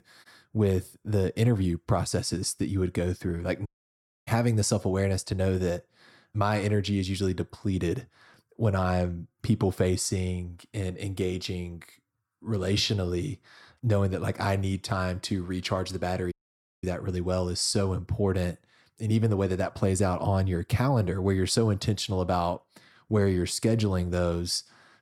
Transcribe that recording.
with the interview processes that you would go through. Like, having the self awareness to know that my energy is usually depleted when I'm people facing and engaging relationally, knowing that like I need time to recharge the batteries do that really well is so important and even the way that that plays out on your calendar where you're so intentional about where you're scheduling those